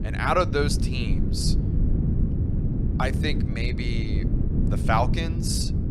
and out of those teams, I think maybe the Falcons